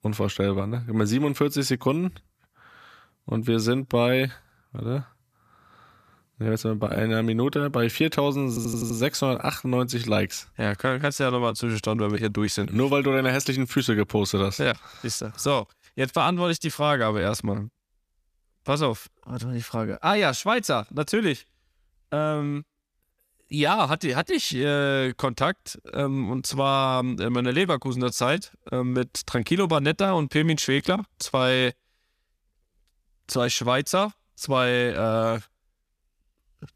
unvorstellbar, ne? Wir haben 47 Sekunden und wir sind bei, warte. jetzt bei einer Minute, bei 4698 Likes. Ja, kann, kannst du ja nochmal mal wenn wir hier durch sind. Nur weil du deine hässlichen Füße gepostet hast. Ja, ist du. So, jetzt beantworte ich die Frage aber erstmal. Pass auf. Warte mal die Frage. Ah ja, Schweizer, natürlich. Ähm ja, hatte, hatte ich äh, Kontakt ähm, und zwar in meiner Leverkusener Zeit äh, mit Tranquilo Banetta und Pirmin Schwegler. Zwei, zwei Schweizer, zwei